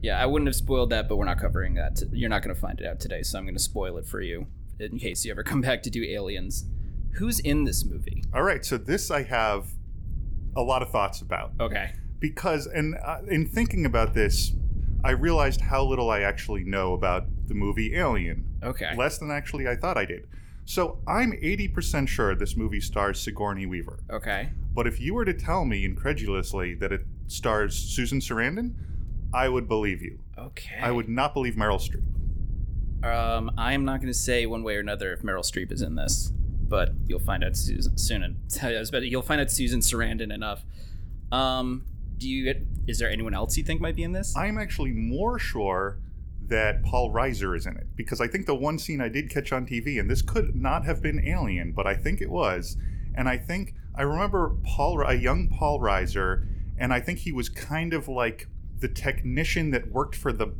yeah I wouldn't have spoiled that but we're not covering that t- you're not gonna find it out today so I'm gonna spoil it for you in case you ever come back to do aliens. Who's in this movie? All right. So, this I have a lot of thoughts about. Okay. Because, and in, uh, in thinking about this, I realized how little I actually know about the movie Alien. Okay. Less than actually I thought I did. So, I'm 80% sure this movie stars Sigourney Weaver. Okay. But if you were to tell me incredulously that it stars Susan Sarandon, I would believe you. Okay. I would not believe Meryl Streep. Um, I am not going to say one way or another if Meryl Streep is in this but you'll find out Susan soon enough. You'll find out Susan Sarandon enough. Um, do you get, is there anyone else you think might be in this? I'm actually more sure that Paul Reiser is in it because I think the one scene I did catch on TV and this could not have been alien but I think it was and I think I remember Paul a young Paul Reiser and I think he was kind of like the technician that worked for the